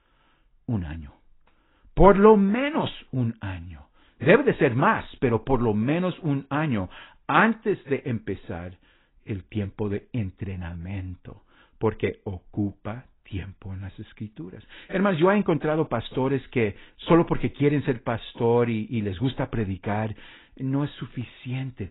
un año, por lo menos un año. Debe de ser más, pero por lo menos un año antes de empezar el tiempo de entrenamiento, porque ocupa tiempo en las escrituras. Hermanos, yo he encontrado pastores que solo porque quieren ser pastor y, y les gusta predicar, no es suficiente.